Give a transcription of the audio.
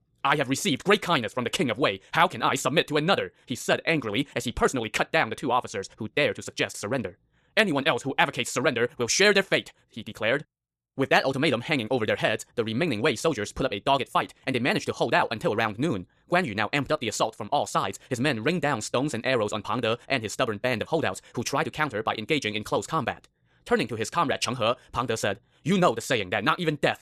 I have received great kindness from the King of Wei. How can I submit to another? He said angrily as he personally cut down the two officers who dared to suggest surrender. Anyone else who advocates surrender will share their fate, he declared. With that ultimatum hanging over their heads, the remaining Wei soldiers put up a dogged fight, and they managed to hold out until around noon. Guan Yu now amped up the assault from all sides, his men ring down stones and arrows on Pang De and his stubborn band of holdouts who tried to counter by engaging in close combat. Turning to his comrade Cheng He, Pang De said, You know the saying that not even death